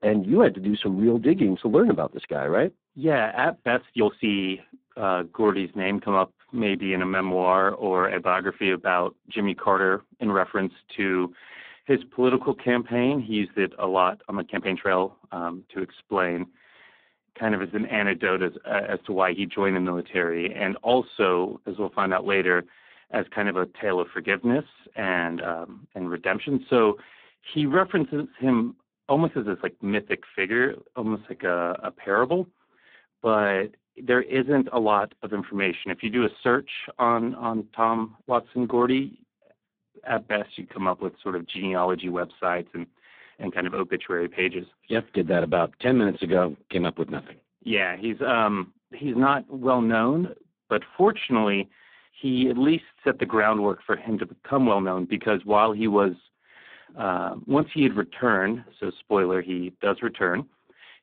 and you had to do some real digging to learn about this guy, right? Yeah, at best, you'll see uh, Gordy's name come up maybe in a memoir or a biography about Jimmy Carter in reference to his political campaign. He used it a lot on the campaign trail um, to explain. Kind of as an antidote as, uh, as to why he joined the military, and also, as we'll find out later, as kind of a tale of forgiveness and, um, and redemption. So he references him almost as this like mythic figure, almost like a, a parable. but there isn't a lot of information. If you do a search on, on Tom Watson Gordy, at best you' come up with sort of genealogy websites and, and kind of obituary pages. Yep, did that about 10 minutes ago, came up with nothing. Yeah, he's um, he's not well known, but fortunately, he at least set the groundwork for him to become well known. Because while he was um, once he had returned, so spoiler, he does return.